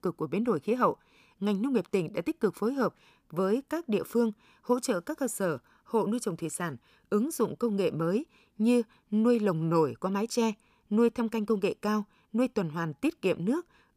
cực của biến đổi khí hậu, ngành nông nghiệp tỉnh đã tích cực phối hợp với các địa phương hỗ trợ các cơ sở hộ nuôi trồng thủy sản ứng dụng công nghệ mới như nuôi lồng nổi có mái tre, nuôi thăm canh công nghệ cao, nuôi tuần hoàn tiết kiệm nước,